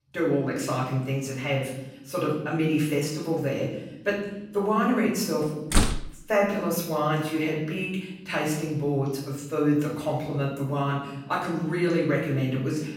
do all exciting things and have sort of a mini festival there. But the winery itself, fabulous wines. You had big tasting boards of food that complement the wine. I can really recommend it. Was